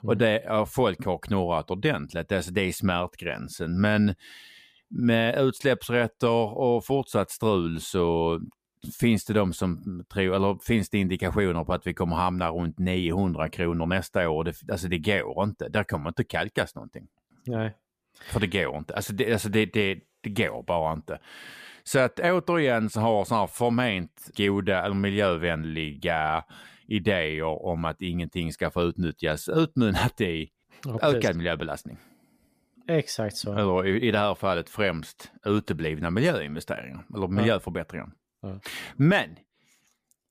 Och det är, folk har knårat ordentligt. Alltså det är smärtgränsen. Men med utsläppsrätter och fortsatt strul så finns det dem som eller finns det indikationer på att vi kommer hamna runt 900 kronor nästa år. Det, alltså det går inte. Där kommer inte kalkas någonting. Nej. För det går inte, alltså, det, alltså det, det, det går bara inte. Så att återigen så har sådana här förment goda eller miljövänliga idéer om att ingenting ska få utnyttjas utmynnat i ja, ökad precis. miljöbelastning. Exakt så. Eller i, I det här fallet främst uteblivna miljöinvesteringar eller miljöförbättringar. Ja. Ja. Men